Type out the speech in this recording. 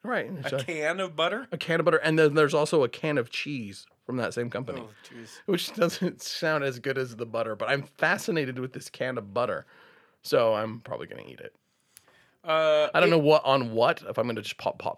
right. A, a can of butter, a can of butter. And then there's also a can of cheese from that same company cheese, oh, which doesn't sound as good as the butter. But I'm fascinated with this can of butter. So, I'm probably going to eat it. Uh, I don't it, know what on what, if I'm going to just pop